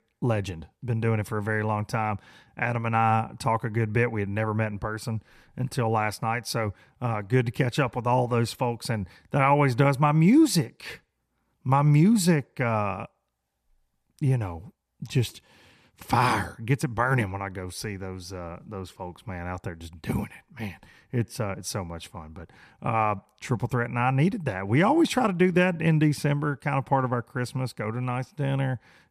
Legend, been doing it for a very long time. Adam and I talk a good bit. We had never met in person until last night. So uh, good to catch up with all those folks. And that always does my music. My music, uh, you know, just. Fire gets it burning when I go see those uh those folks, man, out there just doing it. Man, it's uh it's so much fun. But uh Triple Threat and I needed that. We always try to do that in December, kind of part of our Christmas, go to a nice dinner